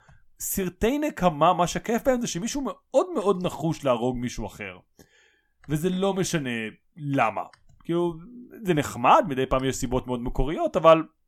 סרטי נקמה, מה שקף בהם זה שמישהו מאוד מאוד נחוש להרוג מישהו אחר. וזה לא משנה למה. כאילו, זה נחמד, מדי פעם יש סיבות מאוד מקוריות, אבל